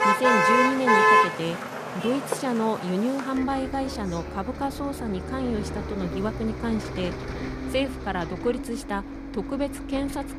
年にかけて、ドイツ社の輸入販売会社の株価操作に関与したとの疑惑に関して、政府から独立した特別検察